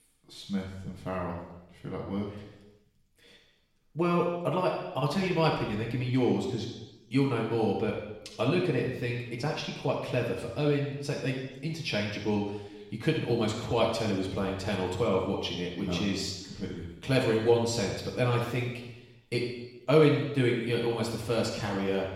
Smith and Farrell? Do you feel that worked? Well, I'd like—I'll tell you my opinion, then give me yours because you'll know more. But I look at it and think it's actually quite clever for Owen. So they interchangeable—you couldn't almost quite tell who was playing ten or twelve watching it, which no, is completely clever in one sense. But then I think it Owen doing you know, almost the first carrier,